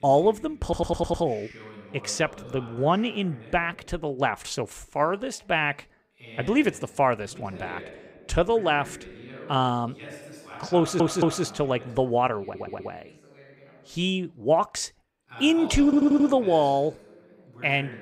all of them pull except the one in back to the left so farthest back i believe it's the farthest one back to the left um closest to like the waterway he walks into the wall and